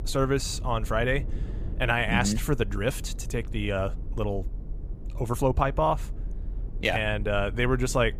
service on Friday, and I mm-hmm. asked for the drift to take the uh, little overflow pipe off. Yeah, and uh, they were just like,